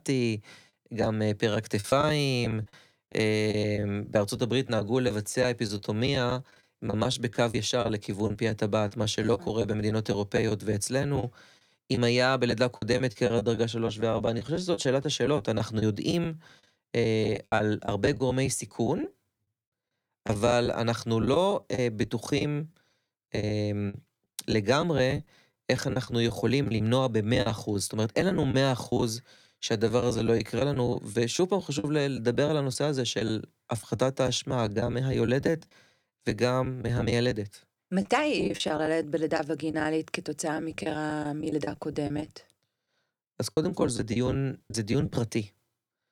גם uh, uh, בארצות הברית נהגו לבצע אפיזוטומיה ממש בקו ישר לכיוון פי הטבעת, מה שלא קורה במדינות אירופאיות ואצלנו. אם היה בלידה קודמת קרעי דרגה 3-4, ו אני חושב שזאת שאלת השאלות. אנחנו יודעים אה, על הרבה גורמי סיכון, אבל אנחנו לא אה, בטוחים אה, לגמרי איך אנחנו יכולים למנוע ב-100%. זאת אומרת, אין לנו 100% שהדבר הזה לא יקרה לנו, ושוב פעם, חשוב לדבר על הנושא הזה של הפחתת האשמה גם מהיולדת וגם מהמיילדת. מתי אי אפשר ללדת בלידה וגינלית כתוצאה מקרע מלידה קודמת? אז קודם כל זה דיון, זה דיון פרטי.